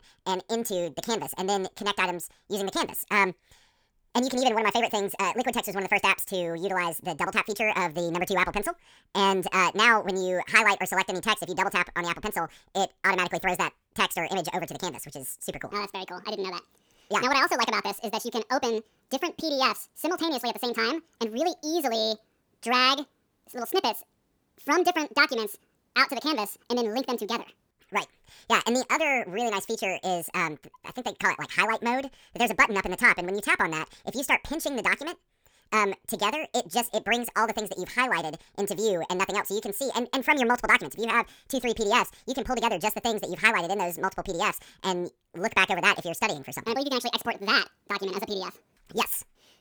and into the canvas and then connect items using the canvas. Um, and you can even, one of my favorite things, uh, Liquid Text was one of the first apps to utilize the double tap feature of the number two Apple Pencil. And uh, now, when you highlight or select any text, if you double tap on the Apple Pencil, it automatically throws that text or image over to the canvas, which is super cool. Oh, that's very cool. I didn't know that. Yeah. Now, what I also like about this is that you can open different PDFs simultaneously at the same time. And really easily drag little snippets from different documents out to the canvas and then link them together. Right. Yeah. And the other really nice feature is um, I think they call it like highlight mode. There's a button up in the top, and when you tap on that, if you start pinching the document, um together it just it brings all the things that you've highlighted into view and nothing else so you can see and and from your multiple documents if you have 2 3 PDFs you can pull together just the things that you've highlighted in those multiple PDFs and look back over that if you're studying for something and i believe you can actually export that document as a PDF yes